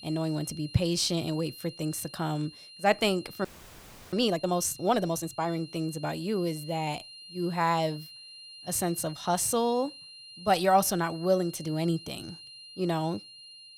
and knowing when to be patient and wait for things to come? Cuz I think for me, like the most one of the most inspiring things about you is that you have a sense of hustle, but you're also not willing to do anything, you know?